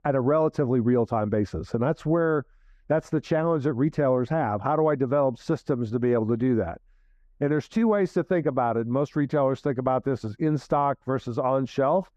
at a relatively real time basis? And that's where. That's the challenge that retailers have. How do I develop systems to be able to do that? And there's two ways to think about it. Most retailers think about this as in stock versus on shelf.